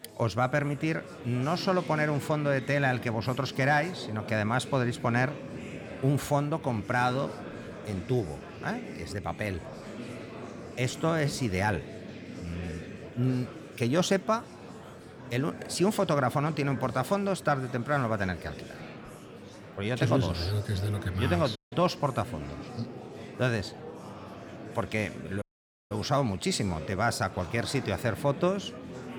Os va a permitir no solo poner un fondo de tela, el que vosotros queráis, sino que además podréis poner un fondo comprado en tubo, ¿eh? que es de papel. Esto es ideal. Que yo sepa, el, si un fotógrafo no tiene un portafondo, tarde o temprano lo va a tener que alquilar. Yo tengo dos portafondos. Entonces, porque lo he usado muchísimo, te vas a cualquier sitio a hacer fotos.